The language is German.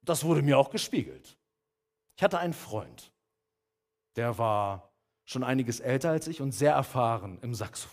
das wurde mir auch gespiegelt. Ich hatte einen Freund, der war schon einiges älter als ich und sehr erfahren im